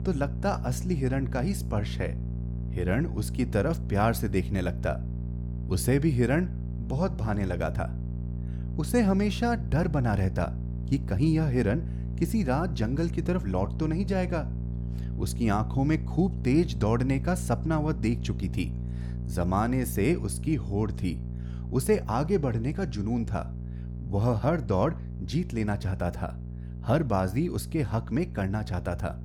तो लगता असली हिरण का ही स्पर्श है हिरण उसकी तरफ प्यार से देखने लगता उसे भी हिरण बहुत भाने लगा था उसे हमेशा डर बना रहता कि कहीं यह हिरण किसी रात जंगल की तरफ लौट तो नहीं जाएगा उसकी आंखों में खूब तेज दौड़ने का सपना वह देख चुकी थी जमाने से उसकी होड़ थी उसे आगे बढ़ने का जुनून था वह हर दौड़ जीत लेना चाहता था हर बाजी उसके हक में करना चाहता था